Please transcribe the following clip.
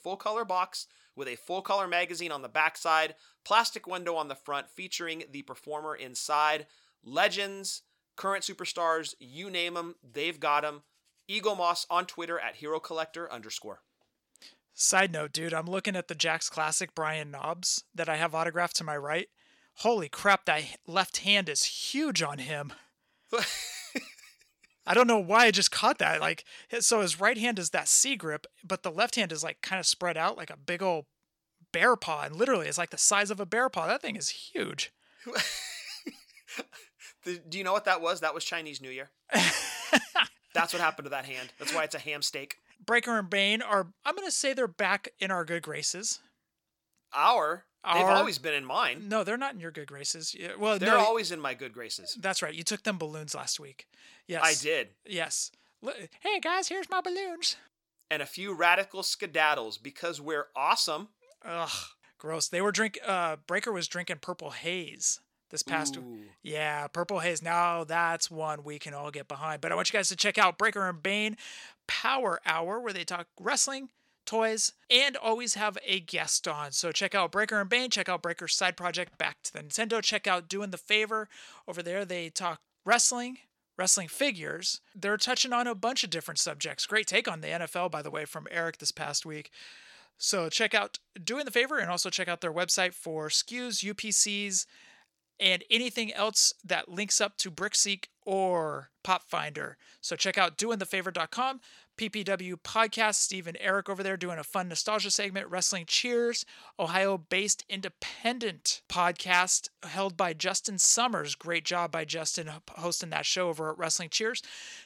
full color box with a full color magazine on the backside plastic window on the front featuring the performer inside legends current superstars you name them they've got them ego moss on twitter at hero collector underscore side note dude i'm looking at the jack's classic brian knobs that i have autographed to my right holy crap that left hand is huge on him i don't know why i just caught that like so his right hand is that c grip but the left hand is like kind of spread out like a big old bear paw and literally it's like the size of a bear paw that thing is huge do you know what that was that was chinese new year that's what happened to that hand that's why it's a ham steak breaker and Bane are i'm gonna say they're back in our good graces our, Our, they've always been in mine. No, they're not in your good graces. Well, they're no, always in my good graces. That's right. You took them balloons last week. Yes. I did. Yes. Hey, guys, here's my balloons. And a few radical skedaddles because we're awesome. Ugh, gross. They were drink, Uh, Breaker was drinking Purple Haze this past week. Yeah, Purple Haze. Now that's one we can all get behind. But I want you guys to check out Breaker and Bane Power Hour where they talk wrestling. Toys and always have a guest on. So, check out Breaker and Bane, check out Breaker's side project back to the Nintendo, check out Doing the Favor over there. They talk wrestling, wrestling figures. They're touching on a bunch of different subjects. Great take on the NFL, by the way, from Eric this past week. So, check out Doing the Favor and also check out their website for SKUs, UPCs and anything else that links up to brickseek or Pop Finder. so check out doingthefavor.com ppw podcast steven eric over there doing a fun nostalgia segment wrestling cheers ohio based independent podcast held by justin summers great job by justin hosting that show over at wrestling cheers